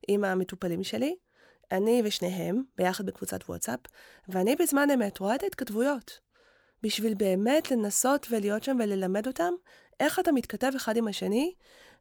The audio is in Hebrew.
עם המטופלים שלי, אני ושניהם, ביחד בקבוצת וואטסאפ, ואני בזמן אמת רואה את ההתכתבויות. בשביל באמת לנסות ולהיות שם וללמד אותם, איך אתה מתכתב אחד עם השני